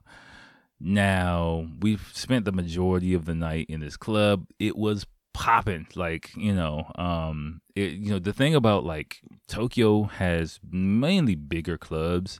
Now we've spent the majority of the night in this club, it was popping, like you know, um, it you know, the thing about like tokyo has mainly bigger clubs